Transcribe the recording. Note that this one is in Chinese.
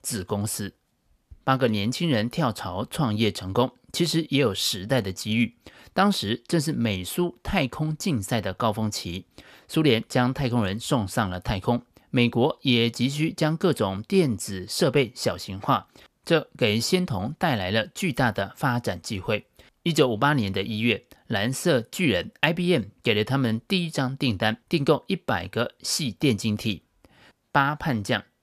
子公司。八个年轻人跳槽创业成功，其实也有时代的机遇。当时正是美苏太空竞赛的高峰期，苏联将太空人送上了太空，美国也急需将各种电子设备小型化，这给仙童带来了巨大的发展机会。一九五八年的一月，蓝色巨人 IBM 给了他们第一张订单，订购一百个细电晶体。八叛将。